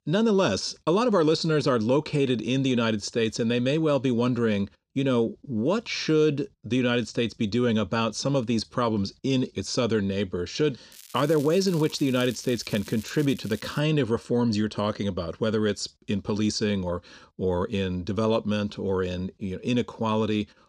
nonetheless, a lot of our listeners are located in the United States, and they may well be wondering—you know—what should the United States be doing about some of these problems in its southern neighbor? Should are there ways in which the United States can contribute to the kind of reforms you're talking about whether it's in policing or or in development or in you know, inequality?